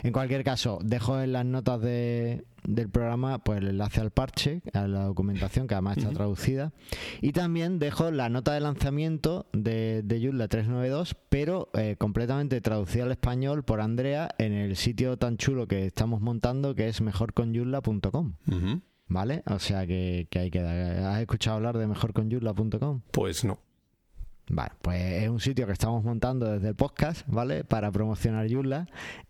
En cualquier caso, dejo en las notas de del programa, pues el enlace al parche, a la documentación que además está uh-huh. traducida. Y también dejo la nota de lanzamiento de, de Yula 392, pero eh, completamente traducida al español por Andrea en el sitio tan chulo que estamos montando, que es mejorconyula.com. Uh-huh. ¿Vale? O sea que, que ahí queda. ¿Has escuchado hablar de mejorconyula.com? Pues no. Vale, pues es un sitio que estamos montando desde el podcast, ¿vale? Para promocionar Yula.